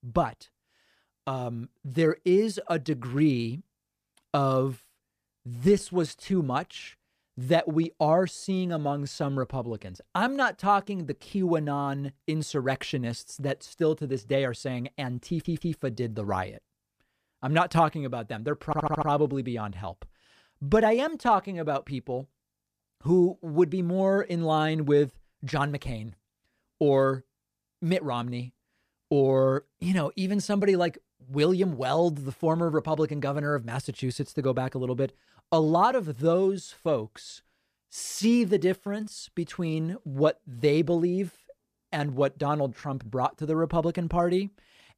but um, there is a degree of this was too much that we are seeing among some Republicans. I'm not talking the QAnon insurrectionists that still to this day are saying Antifa did the riot. I'm not talking about them. They're probably beyond help but i am talking about people who would be more in line with john mccain or mitt romney or, you know, even somebody like william weld, the former republican governor of massachusetts, to go back a little bit. a lot of those folks see the difference between what they believe and what donald trump brought to the republican party.